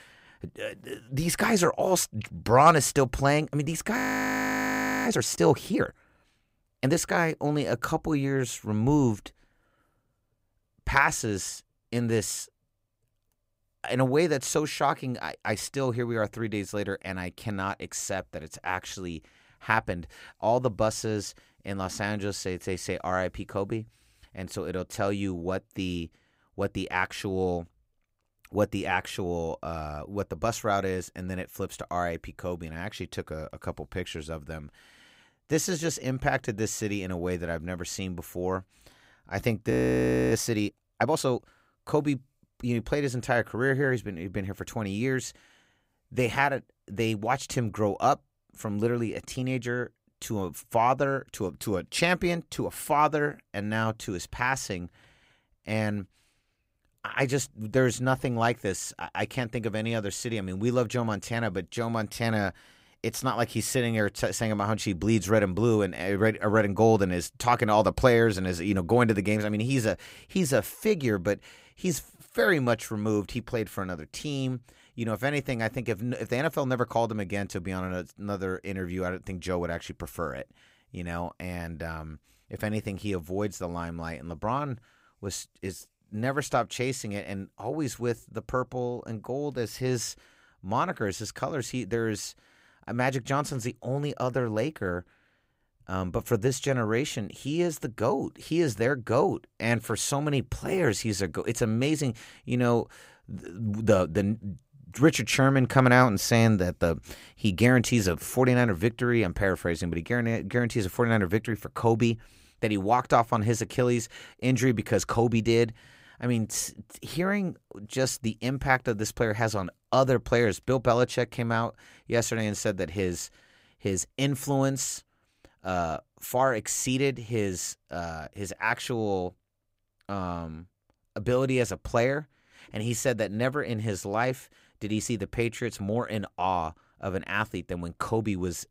these guys are all braun is still playing i mean these guys are still here and this guy only a couple years removed passes in this in a way that's so shocking i, I still here we are three days later and i cannot accept that it's actually happened all the buses in los angeles say they say rip kobe and so it'll tell you what the what the actual what the actual uh, what the bus route is, and then it flips to RIP Kobe. And I actually took a, a couple pictures of them. This has just impacted this city in a way that I've never seen before. I think this city. I've also Kobe. You know, played his entire career here. He's been he been here for twenty years. They had it. They watched him grow up from literally a teenager. To a father, to a, to a champion, to a father, and now to his passing, and I just there's nothing like this. I can't think of any other city. I mean, we love Joe Montana, but Joe Montana, it's not like he's sitting here saying about how she bleeds red and blue and red and gold and is talking to all the players and is you know going to the games. I mean, he's a he's a figure, but he's very much removed. He played for another team. You know, if anything, I think if, if the NFL never called him again to be on another interview, I don't think Joe would actually prefer it. You know, and um, if anything, he avoids the limelight. And LeBron was is never stopped chasing it, and always with the purple and gold as his monikers, his colors. He there's Magic Johnson's the only other Laker, um, but for this generation, he is the goat. He is their goat, and for so many players, he's a. GOAT. It's amazing. You know, the the. Richard Sherman coming out and saying that the he guarantees a forty nine er victory. I'm paraphrasing, but he guarantees a forty nine er victory for Kobe that he walked off on his Achilles injury because Kobe did. I mean, hearing just the impact that this player has on other players. Bill Belichick came out yesterday and said that his his influence uh, far exceeded his uh, his actual um, ability as a player, and he said that never in his life. Did he see the Patriots more in awe of an athlete than when Kobe was